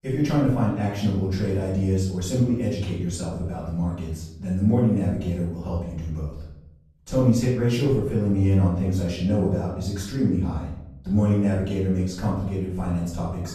If you're trying to find actionable trade ideas or simply educate yourself about the markets, then The Morning Navigator will help you do both. Tony's hit ratio for filling me in on things I should know about is extremely high. The Morning Navigator makes complicated finance topics